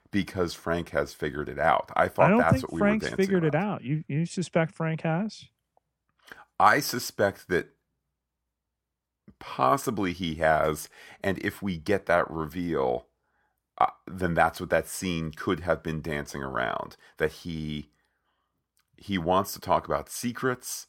because Frank has figured it out. I thought I that's what Frank's we were dancing. I do Frank's figured it about. out. You you suspect Frank has? I suspect that possibly he has and if we get that reveal uh, then that's what that scene could have been dancing around that he he wants to talk about secrets